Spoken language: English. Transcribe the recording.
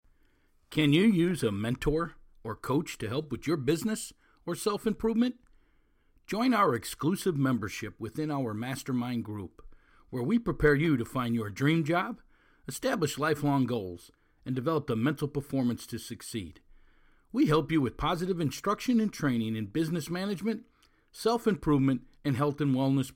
Can you use a mentor or coach to help with your business or self improvement? Join our exclusive membership within our mastermind group, where we prepare you to find your dream job, establish lifelong goals, and develop the mental performance to succeed. We help you with positive instruction and training in business management, self improvement, and health and wellness